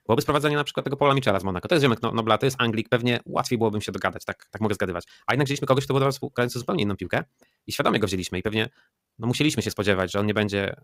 byłoby sprowadzenie na przykład tego Paula Michela z Monako. To jest ziomek Nobla, to jest Anglik, pewnie łatwiej byłoby się dogadać, tak, tak mogę zgadywać. A jednak wzięliśmy kogoś, kto wtedy władał w zupełnie inną piłkę, i świadomie go wzięliśmy, i pewnie no, musieliśmy się spodziewać, że on nie będzie